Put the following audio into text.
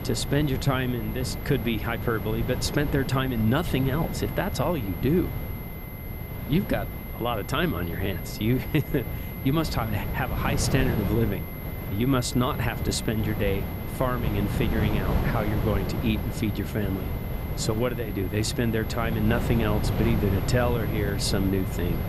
to spend your time in this could be hyperbole, but spend their time in nothing else, if that's all you do, you've got a lot of time on your hands. You, you must have a high standard of living you must not have to spend your day farming and figuring out how you're going to eat and feed your family so what do they do they spend their time in nothing else but either to tell or hear some new thing.